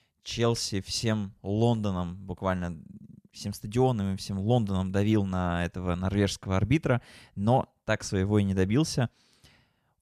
Челси всем Лондоном буквально всем стадионами, всем Лондоном давил на этого норвежского арбитра, но так своего и не добился